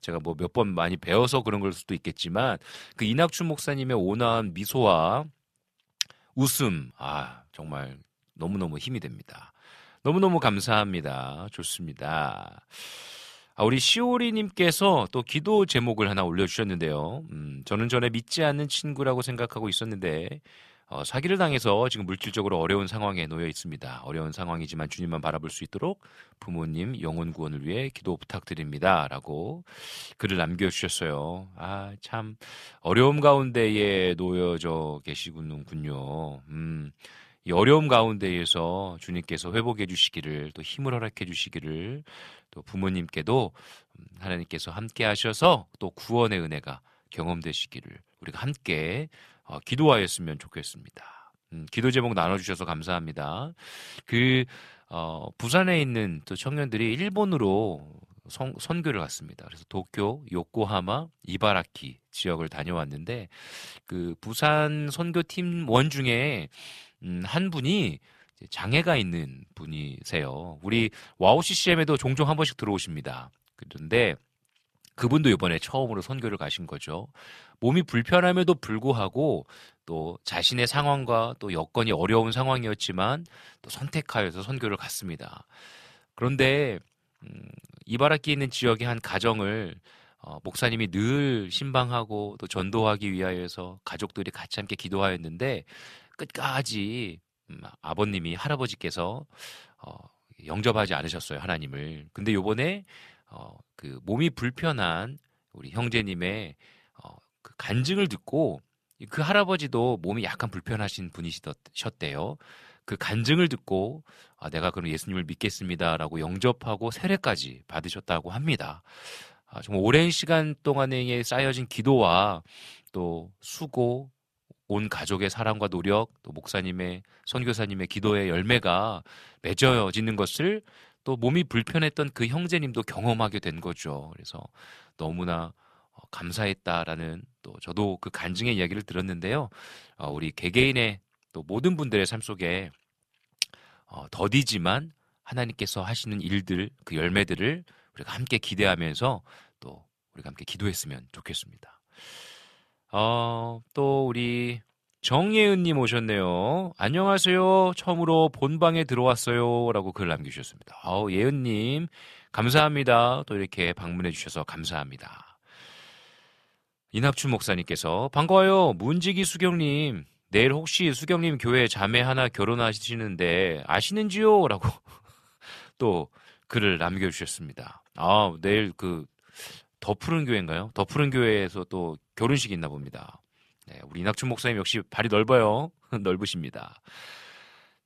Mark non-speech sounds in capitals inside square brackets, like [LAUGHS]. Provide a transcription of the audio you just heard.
제가 뭐~ 몇번 많이 배워서 그런 걸 수도 있겠지만 그~ 이낙춘 목사님의 온화한 미소와 웃음 아~ 정말 너무너무 힘이 됩니다. 너무너무 감사합니다. 좋습니다. 아, 우리 시오리님께서 또 기도 제목을 하나 올려주셨는데요. 음, 저는 전에 믿지 않는 친구라고 생각하고 있었는데, 어, 사기를 당해서 지금 물질적으로 어려운 상황에 놓여 있습니다. 어려운 상황이지만 주님만 바라볼 수 있도록 부모님 영혼 구원을 위해 기도 부탁드립니다. 라고 글을 남겨주셨어요. 아, 참, 어려움 가운데에 놓여져 계시군요. 음, 어려움 가운데에서 주님께서 회복해 주시기를 또 힘을 허락해 주시기를 또 부모님께도 하나님께서 함께 하셔서 또 구원의 은혜가 경험되시기를 우리가 함께 기도하였으면 좋겠습니다. 음, 기도 제목 나눠주셔서 감사합니다. 그 어, 부산에 있는 또 청년들이 일본으로 선교를 갔습니다. 그래서 도쿄, 요코하마, 이바라키 지역을 다녀왔는데 그 부산 선교 팀원 중에 음, 한 분이 장애가 있는 분이세요. 우리 와우씨CM에도 종종 한 번씩 들어오십니다. 그런데 그분도 이번에 처음으로 선교를 가신 거죠. 몸이 불편함에도 불구하고 또 자신의 상황과 또 여건이 어려운 상황이었지만 또 선택하여서 선교를 갔습니다. 그런데, 음, 이바라키 있는 지역의 한 가정을, 어, 목사님이 늘 신방하고 또 전도하기 위해서 가족들이 같이 함께 기도하였는데, 끝까지 아버님이 할아버지께서 어, 영접하지 않으셨어요 하나님을 근데 요번에 어그 몸이 불편한 우리 형제님의 어그 간증을 듣고 그 할아버지도 몸이 약간 불편하신 분이셨대요 그 간증을 듣고 아 내가 그럼 예수님을 믿겠습니다라고 영접하고 세례까지 받으셨다고 합니다 아 정말 오랜 시간 동안에 쌓여진 기도와 또 수고 온 가족의 사랑과 노력, 또 목사님의, 선교사님의 기도의 열매가 맺어지는 것을 또 몸이 불편했던 그 형제님도 경험하게 된 거죠. 그래서 너무나 감사했다라는 또 저도 그 간증의 이야기를 들었는데요. 우리 개개인의 또 모든 분들의 삶 속에 더디지만 하나님께서 하시는 일들, 그 열매들을 우리가 함께 기대하면서 또 우리가 함께 기도했으면 좋겠습니다. 어, 또 우리 정예은님 오셨네요 안녕하세요 처음으로 본방에 들어왔어요 라고 글 남겨주셨습니다 어, 예은님 감사합니다 또 이렇게 방문해 주셔서 감사합니다 이낙춘 목사님께서 반가워요 문지기 수경님 내일 혹시 수경님 교회 자매 하나 결혼하시는데 아시는지요? 라고 [LAUGHS] 또 글을 남겨주셨습니다 아, 내일 그더 푸른 교회인가요? 더 푸른 교회에서 또 결혼식이 있나 봅니다. 네, 우리 이낙준 목사님 역시 발이 넓어요. 넓으십니다.